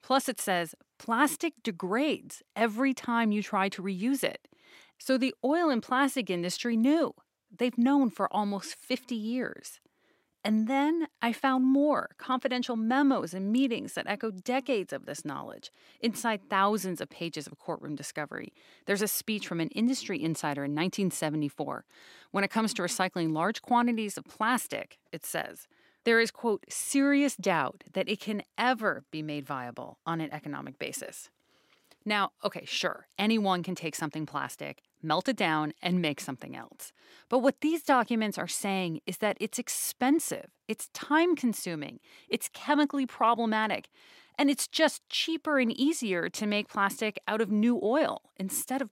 Plus, it says plastic degrades every time you try to reuse it. So the oil and plastic industry knew. They've known for almost 50 years. And then I found more confidential memos and meetings that echo decades of this knowledge. Inside thousands of pages of courtroom discovery, there's a speech from an industry insider in 1974. When it comes to recycling large quantities of plastic, it says, there is, quote, serious doubt that it can ever be made viable on an economic basis. Now, okay, sure, anyone can take something plastic. Melt it down and make something else. But what these documents are saying is that it's expensive, it's time consuming, it's chemically problematic, and it's just cheaper and easier to make plastic out of new oil instead of